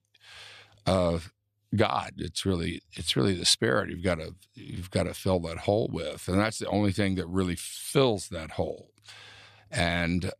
uh, God. It's really it's really the spirit you've gotta you've gotta fill that hole with. And that's the only thing that really fills that hole. And